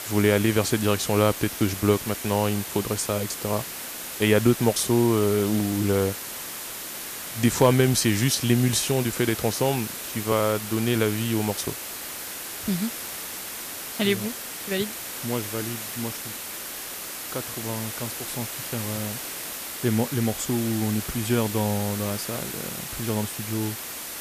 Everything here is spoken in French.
je voulais aller vers cette direction là peut-être que je bloque maintenant il me faudrait ça etc et il y a d'autres morceaux euh, où le, des fois, même, c'est juste l'émulsion du fait d'être ensemble qui va donner la vie au morceau mmh. Allez-vous, tu valides Moi, je valide. Moi, je suis 95%, je préfère euh, les, mo- les morceaux où on est plusieurs dans, dans la salle, euh, plusieurs dans le studio.